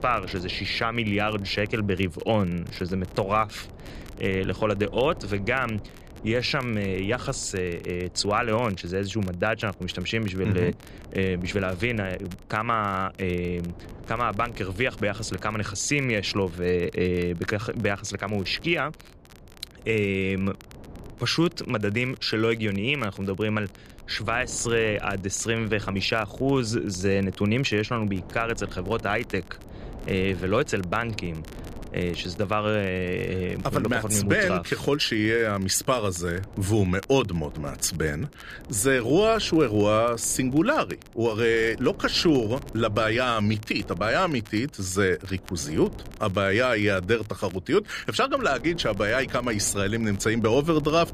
שזה 6 מיליארד שקל ברבעון שזה מטורף אה, לכל הדעות וגם יש שם אה, יחס תשואה להון שזה איזשהו מדד שאנחנו משתמשים בשביל mm-hmm. אה, בשביל להבין אה, כמה אה, כמה הבנק הרוויח ביחס לכמה נכסים יש לו וביחס אה, לכמה הוא השקיע. אה, פשוט מדדים שלא הגיוניים אנחנו מדברים על 17 עד 25 אחוז זה נתונים שיש לנו בעיקר אצל חברות הייטק ולא אצל בנקים שזה דבר אבל לא מעצבן כל מי ככל שיהיה המספר הזה והוא מאוד מאוד מעצבן זה אירוע שהוא אירוע סינגולרי הוא הרי לא קשור לבעיה האמיתית הבעיה האמיתית זה ריכוזיות. הבעיה היא היעדר תחרותיות אפשר גם להגיד שהבעיה היא כמה ישראלים נמצאים